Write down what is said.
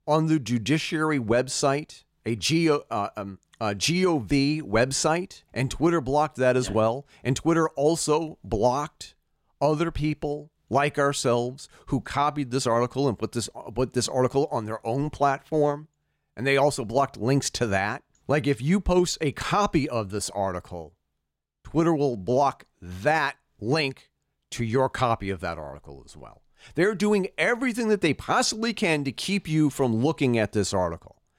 on the judiciary website, a Geo... Uh, um, a gov website and twitter blocked that as well and twitter also blocked other people like ourselves who copied this article and put this put this article on their own platform and they also blocked links to that like if you post a copy of this article twitter will block that link to your copy of that article as well they're doing everything that they possibly can to keep you from looking at this article